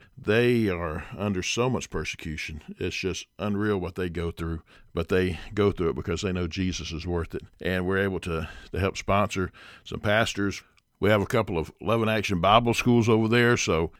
they are under so much persecution. It's just unreal what they go through. But they go through it because they know Jesus is worth it. And we're able to, to help sponsor some pastors. We have a couple of love and action Bible schools over there, so